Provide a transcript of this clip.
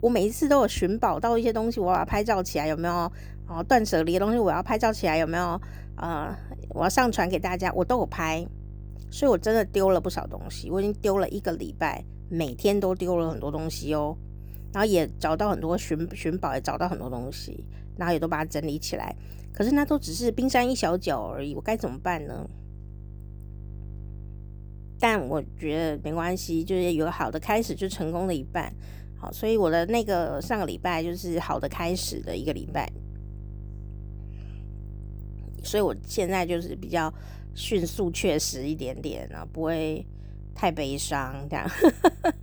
我每一次都有寻宝到一些东西，我要拍照起来有没有？哦，断舍离的东西我要拍照起来有没有？啊、呃，我要上传给大家，我都有拍，所以我真的丢了不少东西，我已经丢了一个礼拜，每天都丢了很多东西哦。然后也找到很多寻寻宝，也找到很多东西，然后也都把它整理起来。可是那都只是冰山一小角而已，我该怎么办呢？但我觉得没关系，就是有个好的开始就成功了一半。好，所以我的那个上个礼拜就是好的开始的一个礼拜，所以我现在就是比较迅速确实一点点啊，不会太悲伤这样。